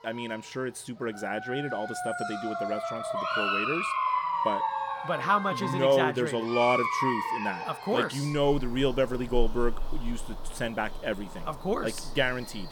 I mean I'm sure it's super exaggerated, all the stuff that they do at the restaurants to the poor waiters. But but how much is you know it exaggerated? There's a lot of truth in that. Of course. Like, you know the real Beverly Goldberg used to send back everything. Of course. Like guaranteed.